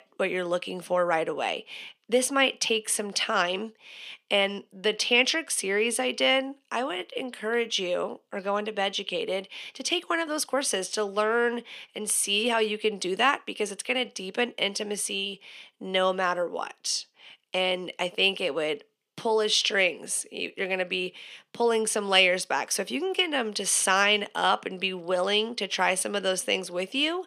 what you're looking for right away. This might take some time. And the tantric series I did, I would encourage you or go into Be Educated to take one of those courses to learn and see how you can do that because it's going to deepen intimacy no matter what. And I think it would pull the strings. You're going to be pulling some layers back. So if you can get them to sign up and be willing to try some of those things with you,